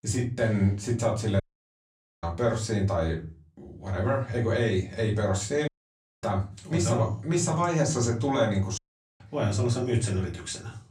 Ja sitten sit sä oot silleen, listataan pörssiin tai whatever, ei ei, ei pörssiin, että missä, missä vaiheessa se tulee niin kuin Voihan se olla, sä myyt sen yrityksenä.